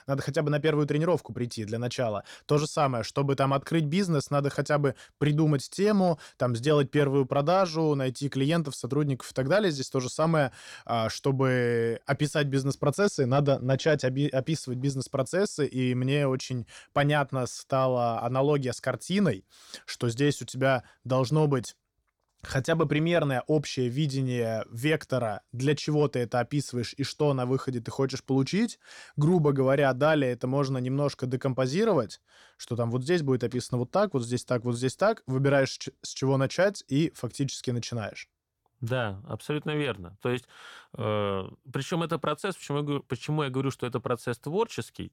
надо хотя бы на первую тренировку прийти для начала. То же самое, чтобы, там, открыть бизнес, надо хотя бы придумать тему, там, сделать первую продажу, найти клиентов, сотрудников и так далее здесь то же самое чтобы описать бизнес процессы надо начать оби- описывать бизнес процессы и мне очень понятно стала аналогия с картиной что здесь у тебя должно быть хотя бы примерное общее видение вектора для чего ты это описываешь и что на выходе ты хочешь получить грубо говоря далее это можно немножко декомпозировать что там вот здесь будет описано вот так вот здесь так вот здесь так выбираешь с чего начать и фактически начинаешь да, абсолютно верно. То есть, э, причем это процесс. Почему я, говорю, почему я говорю, что это процесс творческий? Э,